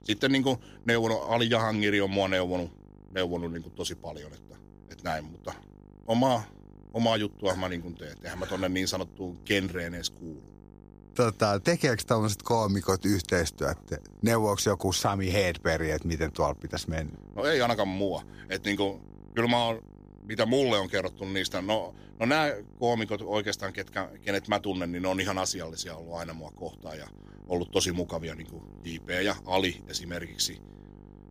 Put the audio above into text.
Sitten niin kuin neuvon, Ali Jahangiri on mua neuvonut, neuvonut niin kuin tosi paljon, että, että näin, mutta omaa, omaa juttua mä niin kuin teen. mä tuonne niin sanottuun kenreen kuuluu kuulu. Tota, tekeekö tämmöiset koomikot yhteistyötte? Neuvooko joku Sami Hedberg, että miten tuolla pitäisi mennä? No ei ainakaan mua. Niin kuin, kyllä mä oon, mitä mulle on kerrottu niistä, no, no nämä koomikot oikeastaan, ketkä, kenet mä tunnen, niin ne on ihan asiallisia ollut aina mua kohtaan. Ja, ollut tosi mukavia, niin kuin JP ja Ali esimerkiksi.